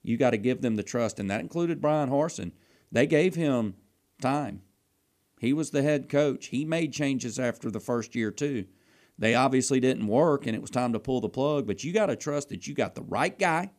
you got to give them the trust and that included brian horson they gave him time he was the head coach he made changes after the first year too they obviously didn't work and it was time to pull the plug but you got to trust that you got the right guy